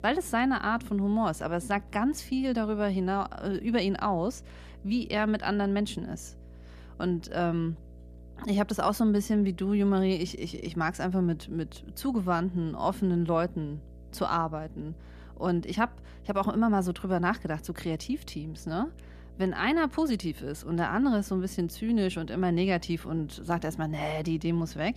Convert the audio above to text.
Weil das seine Art von Humor ist. Aber es sagt ganz viel darüber hinaus, über ihn aus, wie er mit anderen Menschen ist. Und ähm, ich habe das auch so ein bisschen wie du, Jumarie. Ich, ich, ich mag es einfach, mit, mit zugewandten, offenen Leuten zu arbeiten. Und ich habe ich hab auch immer mal so drüber nachgedacht, so Kreativteams, ne? wenn einer positiv ist und der andere ist so ein bisschen zynisch und immer negativ und sagt erstmal nee, die Idee muss weg,